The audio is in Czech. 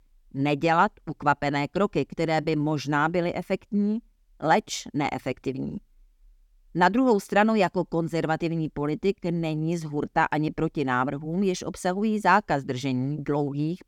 nedělat ukvapené kroky, které by možná byly efektní, leč neefektivní. Na druhou stranu jako konzervativní politik není z hurta ani proti návrhům, jež obsahují zákaz držení dlouhých